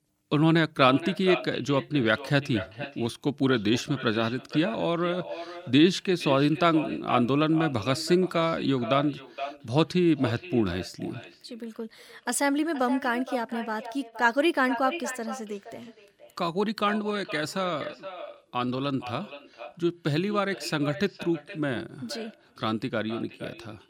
उन्होंने क्रांति की एक जो अपनी व्याख्या थी उसको पूरे देश में प्रचारित किया और देश के स्वाधीनता आंदोलन में भगत सिंह का योगदान बहुत ही महत्वपूर्ण है इसलिए जी बिल्कुल असेंबली में बम कांड कांड की की आपने बात की। काकोरी को आप किस तरह से देखते हैं काकोरी कांड वो एक ऐसा आंदोलन था जो पहली बार एक संगठित रूप में जी। क्रांतिकारियों ने किया था